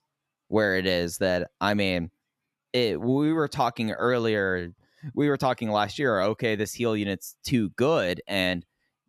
where it is that I mean, it. We were talking earlier, we were talking last year. Okay, this heel unit's too good, and